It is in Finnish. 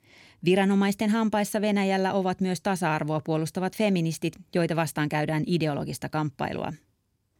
Viranomaisten hampaissa Venäjällä ovat myös tasa-arvoa puolustavat feministit, joita vastaan käydään ideologista kamppailua.